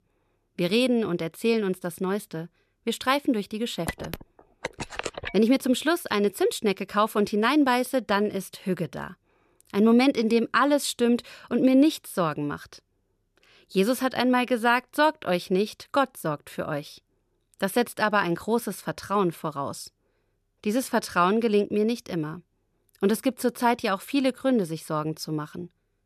Wir reden und erzählen uns das Neueste, wir streifen durch die Geschäfte. Wenn ich mir zum Schluss eine Zimtschnecke kaufe und hineinbeiße, dann ist Hüge da. Ein Moment, in dem alles stimmt und mir nichts Sorgen macht. Jesus hat einmal gesagt, sorgt euch nicht, Gott sorgt für euch. Das setzt aber ein großes Vertrauen voraus. Dieses Vertrauen gelingt mir nicht immer. Und es gibt zurzeit ja auch viele Gründe, sich Sorgen zu machen.